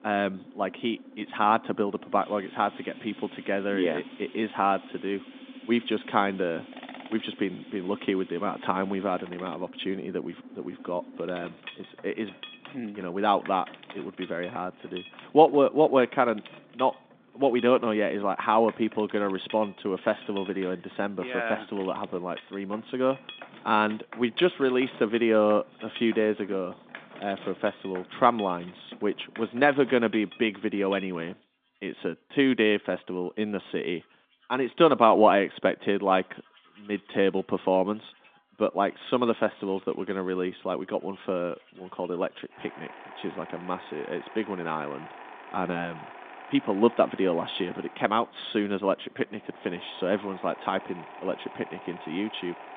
um like he it's hard to build up a backlog it's hard to get people together yeah it, it is hard to do we've just kind of We've just been, been lucky with the amount of time we've had and the amount of opportunity that we've that we've got. But um, it's it is mm. you know without that it would be very hard to do. What we what we're kind of not what we don't know yet is like how are people going to respond to a festival video in December yeah. for a festival that happened like three months ago? And we've just released a video a few days ago uh, for a festival Tramlines, which was never going to be a big video anyway. It's a two day festival in the city, and it's done about what I expected. Like mid-table performance but like some of the festivals that we're going to release like we got one for one called electric picnic which is like a massive it's a big one in ireland and um, people loved that video last year but it came out soon as electric picnic had finished so everyone's like typing electric picnic into youtube